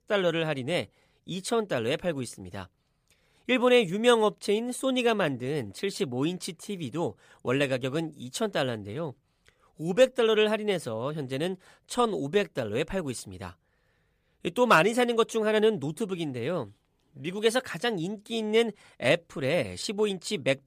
1,600달러를 할인해 2,000달러에 팔고 있습니다. 일본의 유명 업체인 소니가 만든 75인치 TV도 원래 가격은 2,000달러인데요. 500달러를 할인해서 현재는 1,500달러에 팔고 있습니다. 또 많이 사는 것중 하나는 노트북인데요. 미국에서 가장 인기 있는 애플의 15인치